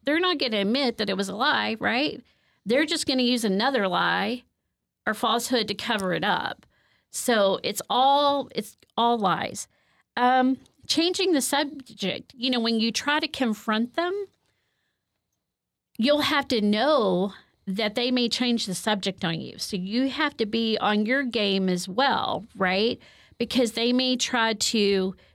they're not going to admit that it was a lie, right? They're just going to use another lie. Or falsehood to cover it up, so it's all it's all lies. Um, changing the subject, you know, when you try to confront them, you'll have to know that they may change the subject on you. So you have to be on your game as well, right? Because they may try to